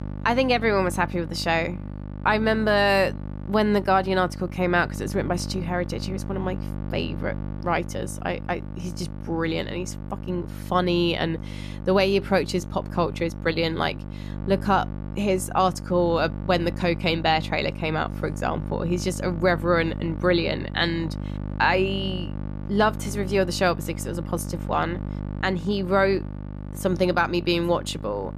i think everyone was happy with the show i remember when the Guardian article came out, because it was written by Stu Heritage, he was one of my favorite writers. I, I, He's just brilliant and he's fucking funny. And the way he approaches pop culture is brilliant. Like look up his article when the Cocaine Bear trailer came out, for example. He's just a reverend and brilliant. And I loved his review of the show, because it was a positive one. And he wrote something about me being watchable.